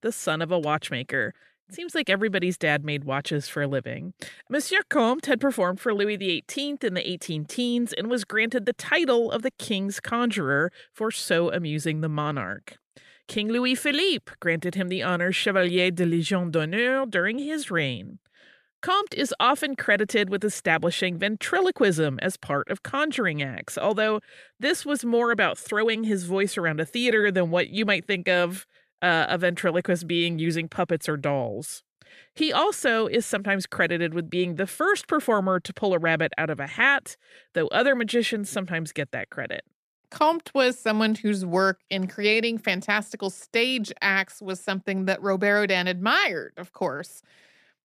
the son of a watchmaker. It seems like everybody's dad made watches for a living. Monsieur Comte had performed for Louis XVIII in the eighteen teens and was granted the title of the King's Conjurer for so amusing the monarch. King Louis Philippe granted him the honor Chevalier de Legion d'honneur during his reign. Comte is often credited with establishing ventriloquism as part of conjuring acts, although this was more about throwing his voice around a theater than what you might think of uh, a ventriloquist being using puppets or dolls. He also is sometimes credited with being the first performer to pull a rabbit out of a hat, though other magicians sometimes get that credit. Comte was someone whose work in creating fantastical stage acts was something that Robert Dan admired, of course